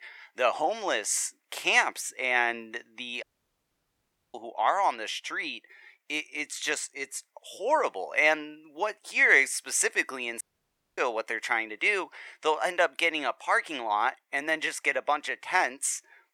the homeless camps and the people who are on the street. It's just it's horrible. And what here is specifically in Diego, what they're trying to do, they'll end up getting a parking lot, and then just get a bunch of tents,